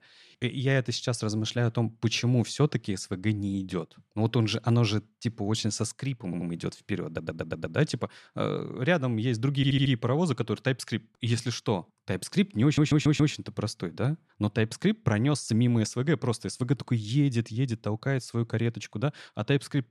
И я это сейчас размышляю о том, почему все-таки SVG не идет. Ну вот он же, оно же типа очень со скрипом идет вперед, да, типа рядом есть другие паровозы, которые TypeScript. Если что. TypeScript не очень-то простой, да? Но TypeScript пронесся мимо SVG, просто SVG такой едет, едет, толкает свою кареточку, да? А TypeScript